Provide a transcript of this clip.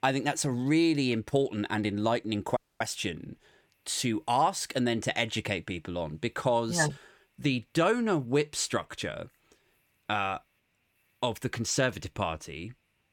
I think that's a really important and enlightening question to ask and then to educate people on because yeah. the donor whip structure uh, of the Conservative Party,